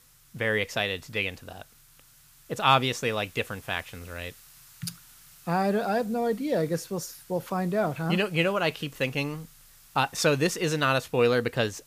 very excited to dig into that. It's obviously like different factions, right? I, I have no idea. I guess we'll we'll find out, huh? You know you know what I keep thinking. Uh, so this is not a spoiler because